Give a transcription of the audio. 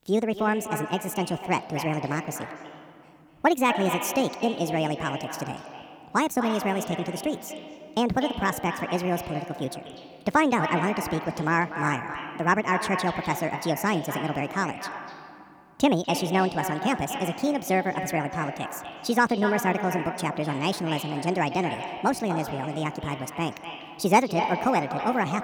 view the reforms as an existential threat to Israeli democracy. What exactly is at stake in Israeli politics today? Why have so many Israelis taken to the streets? And what are the prospects for Israel's political future? To find out, I wanted to speak with Tamar Meyer, the Robert R. Churchill Professor of Geosciences at Middlebury College. Timmy, as she's known to us on campus, is a keen observer of Israeli politics. She's authored numerous articles and book chapters on nationalism and gender identity, mostly in Israel and the occupied West Bank. She's edited or co edited over a half